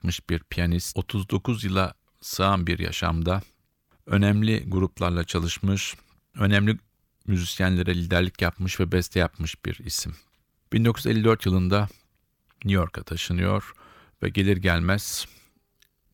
bir piyanist. 39 yıla sığan bir yaşamda önemli gruplarla çalışmış, önemli müzisyenlere liderlik yapmış ve beste yapmış bir isim. 1954 yılında New York'a taşınıyor ve gelir gelmez